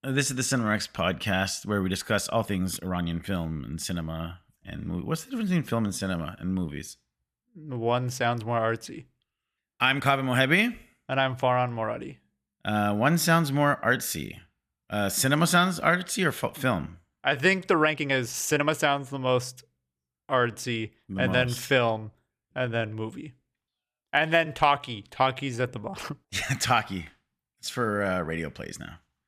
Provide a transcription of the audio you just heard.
this is the CinemaX podcast where we discuss all things Iranian film and cinema and movie. what's the difference between film and cinema and movies one sounds more artsy i'm kaveh Mohebi. and i'm faran moradi uh, one sounds more artsy uh, cinema sounds artsy or f- film i think the ranking is cinema sounds the most artsy the and most. then film and then movie and then talky talkies at the bottom yeah talky for uh, radio plays now, yeah,